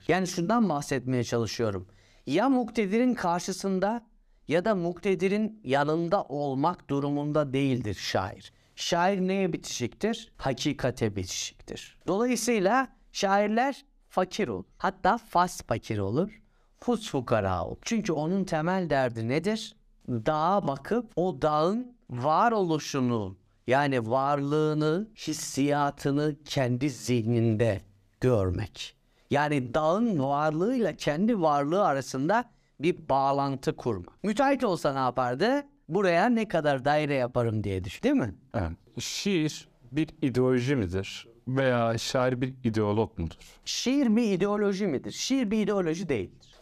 Yani şundan bahsetmeye çalışıyorum. Ya muktedirin karşısında ya da muktedirin yanında olmak durumunda değildir şair. Şair neye bitişiktir? Hakikate bitişiktir. Dolayısıyla şairler fakir olur. Hatta fas fakir olur. Fus fukara olur. Çünkü onun temel derdi nedir? Dağa bakıp o dağın varoluşunu yani varlığını hissiyatını kendi zihninde görmek. Yani dağın varlığıyla kendi varlığı arasında bir bağlantı kurma. Müteahhit olsa ne yapardı? Buraya ne kadar daire yaparım diye düşün, değil mi? Evet. Şiir bir ideoloji midir? Veya şair bir ideolog mudur? Şiir mi ideoloji midir? Şiir bir ideoloji değildir.